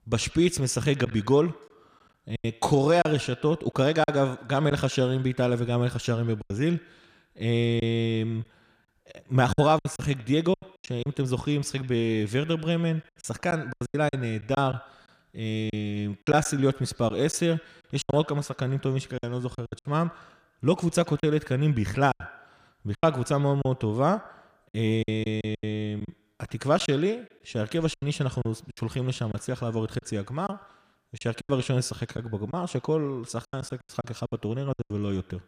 בשפיץ משחק גביגול. קורע רשתות, הוא כרגע אגב גם מלך השערים באיטליה וגם מלך השערים בברזיל. מאחוריו משחק דייגו, שאם אתם זוכרים משחק בוורדר ברמן. שחקן ברזילאי נהדר, קלאסי להיות מספר 10. יש שם עוד כמה שחקנים טובים שכרגע אני לא זוכר את שמם. לא קבוצה כותלת קנים בכלל. בכלל קבוצה מאוד מאוד טובה. Uh, התקווה שלי, שההרכב השני שאנחנו שולחים לשם יצליח לעבור את חצי הגמר, ושההרכב הראשון ישחק רק בגמר, שכל שחקן ישחק משחק אחד בטורניר הזה ולא יותר.